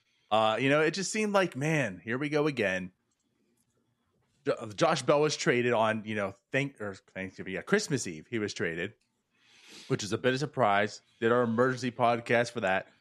Uh, you know, it just seemed like, man, here we go again. Josh Bell was traded on, you know, Thank or Thanksgiving, yeah, Christmas Eve, he was traded. Which is a bit of a surprise. Did our emergency podcast for that.